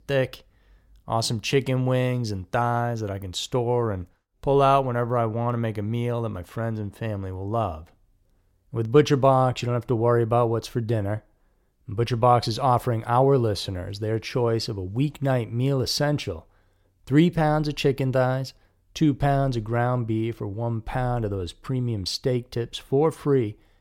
thick, awesome chicken wings and thighs that I can store and pull out whenever I want to make a meal that my friends and family will love. With Butcher Box, you don't have to worry about what's for dinner. Butcher Box is offering our listeners their choice of a weeknight meal essential. 3 pounds of chicken thighs, 2 pounds of ground beef or 1 pound of those premium steak tips for free